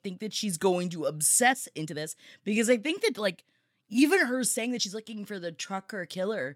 think that she's going to obsess into this. Because I think that like even her saying that she's looking for the trucker killer,